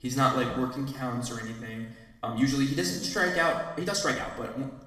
He's not like working counts or anything. Um. Usually he doesn't strike out. He does strike out, but. W-